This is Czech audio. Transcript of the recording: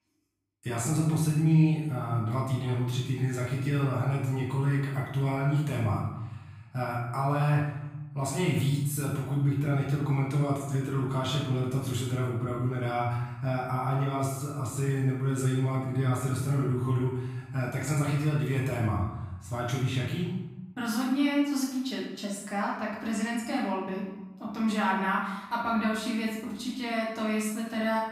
Já jsem za poslední dva týdny nebo tři týdny zachytil hned několik aktuálních témat, ale vlastně jich víc, pokud bych teda nechtěl komentovat Twitter Lukáše Polerta, což se teda opravdu nedá a ani vás asi nebude zajímat, kdy já se dostanu do důchodu, tak jsem zachytil dvě téma. Sváčový šaký? Rozhodně, co se týče Česka, tak prezidentské volby, o tom žádná. A pak další věc určitě to, jestli teda